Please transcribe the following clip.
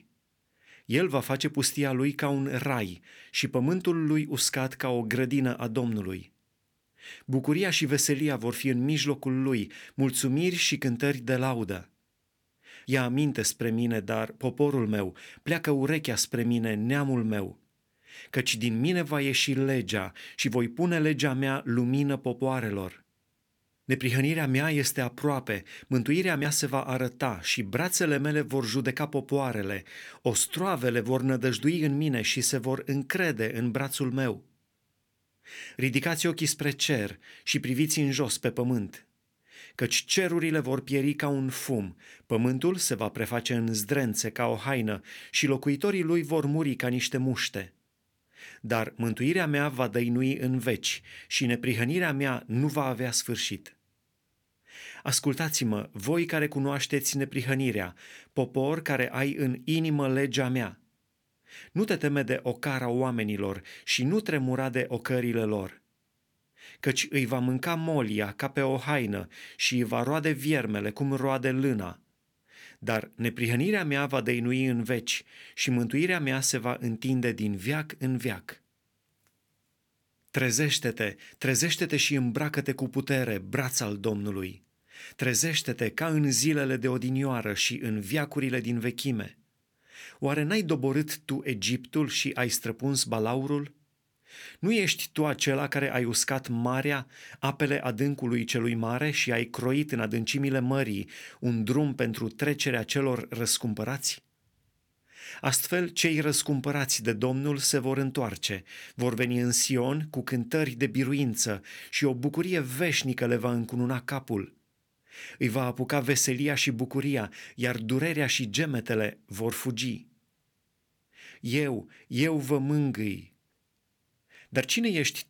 El va face pustia lui ca un rai și pământul lui uscat ca o grădină a Domnului. Bucuria și veselia vor fi în mijlocul lui, mulțumiri și cântări de laudă. Ia aminte spre mine, dar poporul meu pleacă urechea spre mine, neamul meu, căci din mine va ieși legea și voi pune legea mea lumină popoarelor. Neprihănirea mea este aproape, mântuirea mea se va arăta și brațele mele vor judeca popoarele, ostroavele vor nădăjdui în mine și se vor încrede în brațul meu. Ridicați ochii spre cer și priviți în jos pe pământ, căci cerurile vor pieri ca un fum, pământul se va preface în zdrențe ca o haină și locuitorii lui vor muri ca niște muște dar mântuirea mea va dăinui în veci și neprihănirea mea nu va avea sfârșit. Ascultați-mă, voi care cunoașteți neprihănirea, popor care ai în inimă legea mea. Nu te teme de ocara oamenilor și nu tremura de ocările lor. Căci îi va mânca molia ca pe o haină și îi va roade viermele cum roade lâna dar neprihănirea mea va deinui în veci și mântuirea mea se va întinde din viac în viac. Trezește-te, trezește-te și îmbracă-te cu putere, braț al Domnului. Trezește-te ca în zilele de odinioară și în viacurile din vechime. Oare n-ai doborât tu Egiptul și ai străpuns balaurul? Nu ești tu acela care ai uscat marea, apele adâncului celui mare și ai croit în adâncimile mării un drum pentru trecerea celor răscumpărați? Astfel, cei răscumpărați de Domnul se vor întoarce, vor veni în Sion cu cântări de biruință și o bucurie veșnică le va încununa capul. Îi va apuca veselia și bucuria, iar durerea și gemetele vor fugi. Eu, eu vă mângâi! Dar cine ești